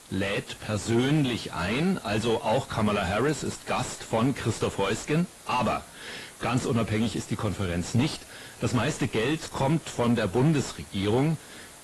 lädt persönlich ein, also auch Kamala Harris ist Gast von Christoph Heusgen, aber... Ganz unabhängig ist die Konferenz nicht. Das meiste Geld kommt von der Bundesregierung,